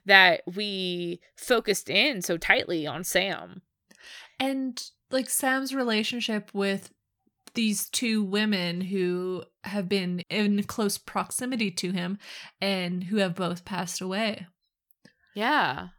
that we focused in so tightly on sam and like sam's relationship with these two women who have been in close proximity to him and who have both passed away yeah